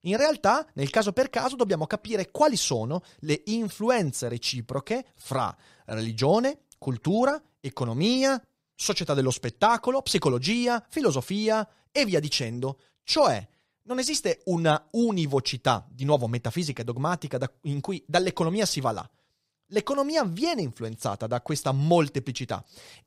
In realtà, nel caso per caso, dobbiamo capire quali sono le influenze reciproche fra religione, cultura, economia, società dello spettacolo, psicologia, filosofia e via dicendo. Cioè, non esiste una univocità, di nuovo, metafisica e dogmatica, in cui dall'economia si va là. L'economia viene influenzata da questa molteplicità